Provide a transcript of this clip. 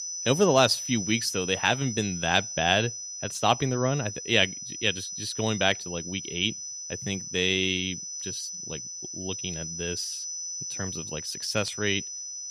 and over the last few weeks though they haven't been that bad at stopping the run i th- yeah yeah just just going back to like week eight i think they just like looking at this in terms of like success rate